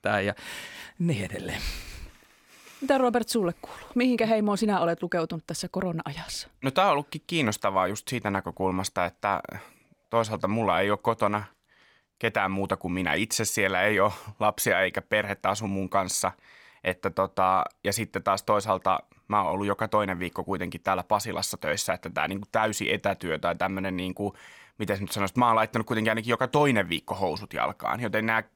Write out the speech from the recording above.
ja niin edelleen. Mitä Robert sulle kuuluu? Mihinkä heimoon sinä olet lukeutunut tässä koronaajassa? No tämä on ollutkin kiinnostavaa just siitä näkökulmasta, että... Toisaalta mulla ei ole kotona ketään muuta kuin minä itse. Siellä ei ole lapsia eikä perhettä asu mun kanssa. Että tota, ja sitten taas toisaalta mä oon ollut joka toinen viikko kuitenkin täällä Pasilassa töissä. Että tämä niin kuin täysi etätyö tai tämmöinen, niin kuin, miten sä nyt sanoisit, mä oon laittanut kuitenkin ainakin joka toinen viikko housut jalkaan. Joten nämä,